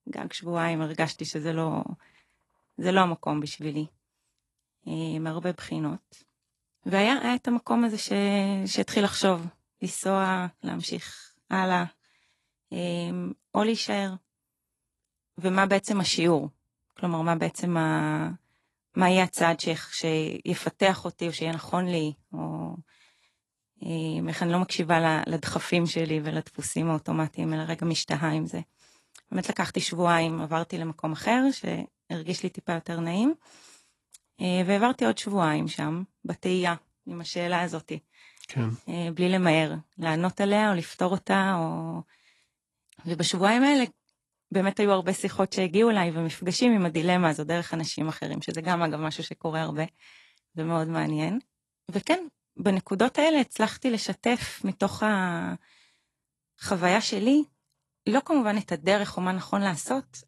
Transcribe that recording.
גג שבועיים הרגשתי שזה לא, זה לא המקום בשבילי, מהרבה בחינות, והיה את המקום הזה שהתחיל לחשוב, לנסוע, להמשיך. הלאה, או להישאר. ומה בעצם השיעור? כלומר, מה בעצם ה... מה יהיה הצעד ש... שיפתח אותי או שיהיה נכון לי, או איך אני לא מקשיבה לדחפים שלי ולדפוסים האוטומטיים, אלא רגע משתהה עם זה. באמת לקחתי שבועיים, עברתי למקום אחר, שהרגיש לי טיפה יותר נעים, ועברתי עוד שבועיים שם, בתהייה, עם השאלה הזאתי. כן. בלי למהר לענות עליה או לפתור אותה או... ובשבועיים האלה באמת היו הרבה שיחות שהגיעו אליי ומפגשים עם הדילמה הזו דרך אנשים אחרים, שזה גם אגב משהו שקורה הרבה ומאוד מעניין. וכן, בנקודות האלה הצלחתי לשתף מתוך החוויה שלי, לא כמובן את הדרך או מה נכון לעשות,